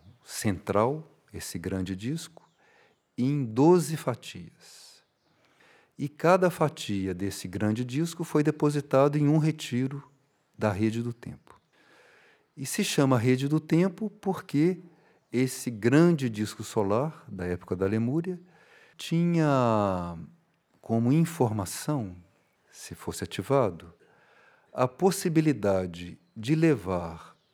central, esse grande disco, em 12 fatias. E cada fatia desse grande disco foi depositado em um retiro da rede do tempo. E se chama rede do tempo porque esse grande disco solar da época da Lemúria tinha como informação, se fosse ativado, a possibilidade de levar